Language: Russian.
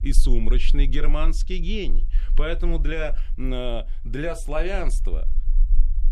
и сумрачный германский гений. Поэтому для, для славянства